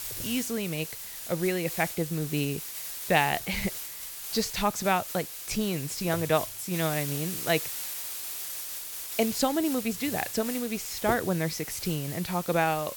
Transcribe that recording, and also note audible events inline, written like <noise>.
easily make a really effective movie that <laughs> just talks about like teens to young adults you know what I mean like and so many movies do that so many movies start when they're 16 and talk about